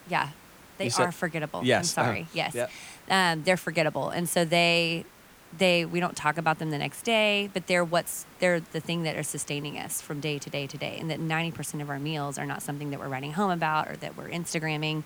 Yeah. They you are said, forgettable. Yes, I'm sorry. Uh-huh. Yes. Yep. Um, they're forgettable. And so they they we don't talk about them the next day but they're what's they're the thing that are sustaining us from day to day to day and that 90% of our meals are not something that we're writing home about or that we're instagramming